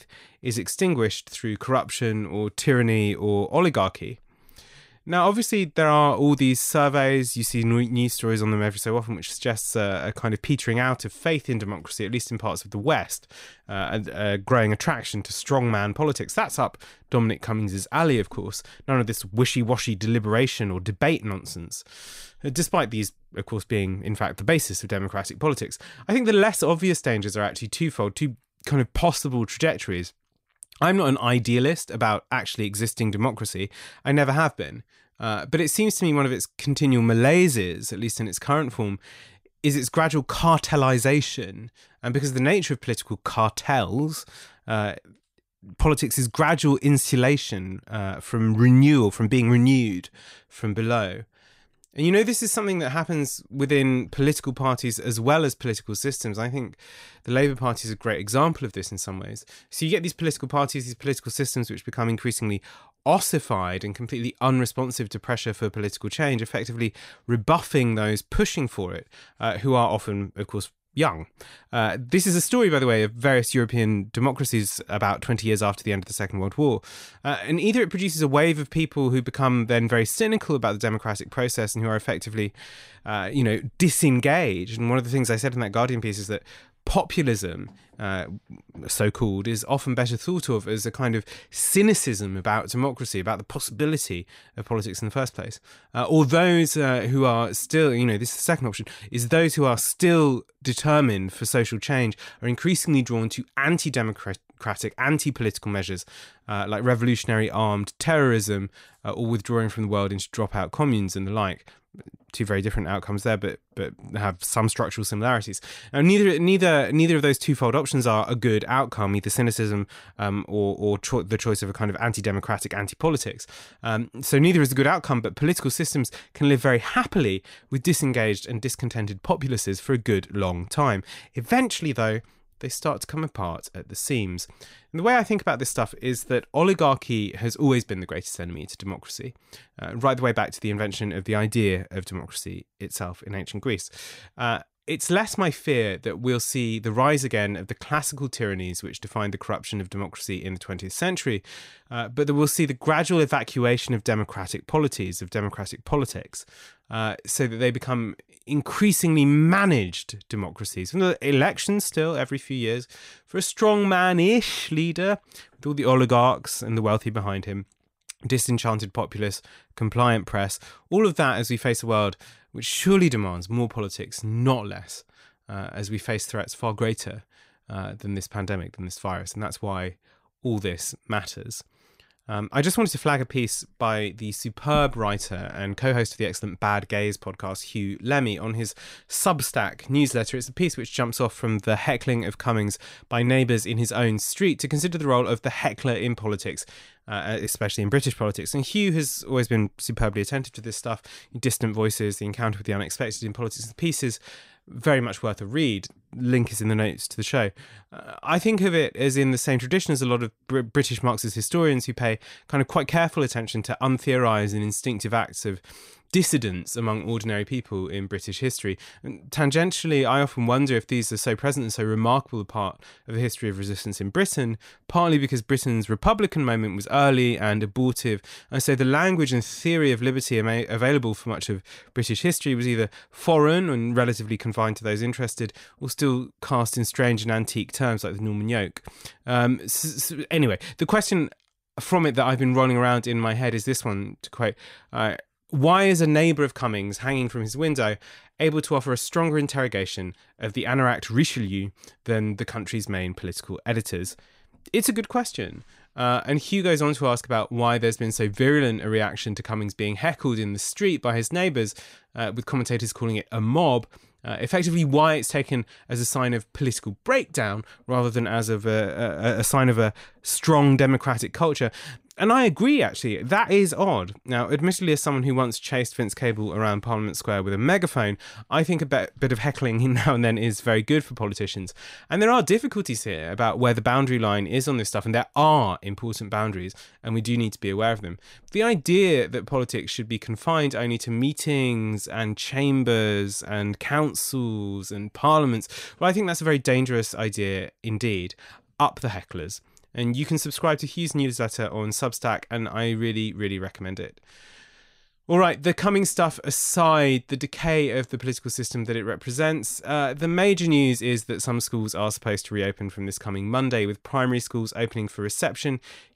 is extinguished through corruption or tyranny or oligarchy now, obviously, there are all these surveys, you see news new stories on them every so often, which suggests uh, a kind of petering out of faith in democracy, at least in parts of the West, uh, and a growing attraction to strongman politics. That's up Dominic Cummings's alley, of course. None of this wishy washy deliberation or debate nonsense. Despite these, of course, being in fact the basis of democratic politics, I think the less obvious dangers are actually twofold, two kind of possible trajectories. I'm not an idealist about actually existing democracy. I never have been. Uh, but it seems to me one of its continual malaises, at least in its current form, is its gradual cartelization. And because of the nature of political cartels, uh, politics is gradual insulation uh, from renewal, from being renewed from below. And you know, this is something that happens within political parties as well as political systems. I think the Labour Party is a great example of this in some ways. So you get these political parties, these political systems, which become increasingly ossified and completely unresponsive to pressure for political change, effectively rebuffing those pushing for it, uh, who are often, of course. Young. Uh, this is a story, by the way, of various European democracies about 20 years after the end of the Second World War. Uh, and either it produces a wave of people who become then very cynical about the democratic process and who are effectively, uh, you know, disengaged. And one of the things I said in that Guardian piece is that. Populism, uh, so called, is often better thought of as a kind of cynicism about democracy, about the possibility of politics in the first place. Uh, or those uh, who are still, you know, this is the second option, is those who are still determined for social change are increasingly drawn to anti democratic, anti political measures uh, like revolutionary armed terrorism uh, or withdrawing from the world into dropout communes and the like. Two very different outcomes there, but but have some structural similarities. Now, neither neither neither of those twofold options are a good outcome, either cynicism um or or cho- the choice of a kind of anti-democratic anti-politics. Um, so neither is a good outcome, but political systems can live very happily with disengaged and discontented populaces for a good, long time. Eventually, though, they start to come apart at the seams. And the way I think about this stuff is that oligarchy has always been the greatest enemy to democracy, uh, right the way back to the invention of the idea of democracy itself in ancient Greece. Uh, it's less my fear that we'll see the rise again of the classical tyrannies which defined the corruption of democracy in the 20th century, uh, but that we'll see the gradual evacuation of democratic polities of democratic politics uh, so that they become increasingly managed democracies. From the elections still every few years, for a strong ish leader, with all the oligarchs and the wealthy behind him, Disenchanted populace, compliant press, all of that as we face a world which surely demands more politics, not less, uh, as we face threats far greater uh, than this pandemic, than this virus. And that's why all this matters. Um, I just wanted to flag a piece by the superb writer and co host of the excellent Bad Gaze podcast, Hugh Lemmy, on his Substack newsletter. It's a piece which jumps off from the heckling of Cummings by neighbours in his own street to consider the role of the heckler in politics, uh, especially in British politics. And Hugh has always been superbly attentive to this stuff, he distant voices, the encounter with the unexpected in politics and the pieces. Very much worth a read. Link is in the notes to the show. Uh, I think of it as in the same tradition as a lot of Br- British Marxist historians who pay kind of quite careful attention to untheorized and instinctive acts of. Dissidents among ordinary people in British history. and Tangentially, I often wonder if these are so present and so remarkable a part of the history of resistance in Britain, partly because Britain's Republican moment was early and abortive. And so the language and theory of liberty available for much of British history was either foreign and relatively confined to those interested, or still cast in strange and antique terms like the Norman yoke. Um, so, so, anyway, the question from it that I've been rolling around in my head is this one, to quote. Uh, why is a neighbour of Cummings hanging from his window able to offer a stronger interrogation of the anarach Richelieu than the country's main political editors? It's a good question, uh, and Hugh goes on to ask about why there's been so virulent a reaction to Cummings being heckled in the street by his neighbours, uh, with commentators calling it a mob. Uh, effectively, why it's taken as a sign of political breakdown rather than as of a, a, a sign of a strong democratic culture? And I agree, actually, that is odd. Now, admittedly, as someone who once chased Vince Cable around Parliament Square with a megaphone, I think a bit of heckling now and then is very good for politicians. And there are difficulties here about where the boundary line is on this stuff, and there are important boundaries, and we do need to be aware of them. The idea that politics should be confined only to meetings and chambers and councils and parliaments, well, I think that's a very dangerous idea indeed. Up the hecklers and you can subscribe to hugh's newsletter on substack and i really really recommend it all right the coming stuff aside the decay of the political system that it represents uh, the major news is that some schools are supposed to reopen from this coming monday with primary schools opening for reception